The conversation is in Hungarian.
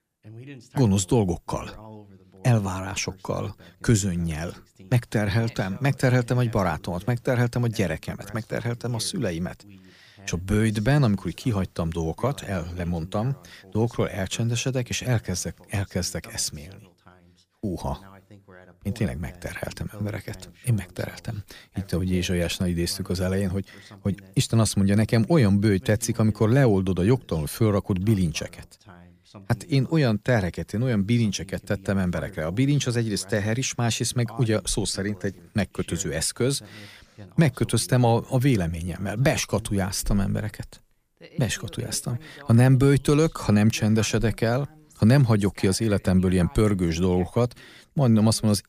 gonosz dolgokkal, elvárásokkal, közönnyel, Megterheltem, megterheltem egy barátomat, megterheltem a gyerekemet, megterheltem a szüleimet. És a bőjtben, amikor így kihagytam dolgokat, el, lemondtam, dolgokról elcsendesedek, és elkezdek, elkezdek eszmélni. Húha! Én tényleg megterheltem embereket. Én megtereltem. Így, ahogy Ézsajásnál idéztük az elején, hogy, hogy Isten azt mondja nekem, olyan bőjt tetszik, amikor leoldod a jogtalanul fölrakott bilincseket. Hát én olyan terheket, én olyan bilincseket tettem emberekre. A bilincs az egyrészt teher is, másrészt meg ugye szó szerint egy megkötöző eszköz, megkötöztem a, a véleményemmel. Beskatujáztam embereket. Beskatujáztam. Ha nem böjtölök, ha nem csendesedek el, ha nem hagyok ki az életemből ilyen pörgős dolgokat, majdnem azt mondom, az